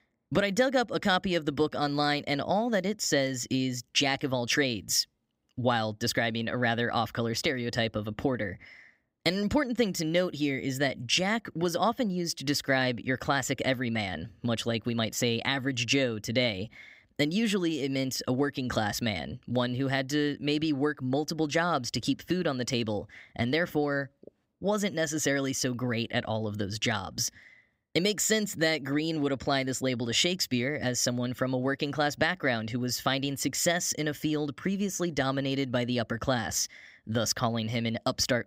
But I dug up a copy of the book online, and all that it says is jack of all trades, while describing a rather off color stereotype of a porter. An important thing to note here is that Jack was often used to describe your classic everyman, much like we might say average Joe today. And usually it meant a working class man, one who had to maybe work multiple jobs to keep food on the table, and therefore wasn't necessarily so great at all of those jobs. It makes sense that Green would apply this label to Shakespeare as someone from a working class background who was finding success in a field previously dominated by the upper class, thus calling him an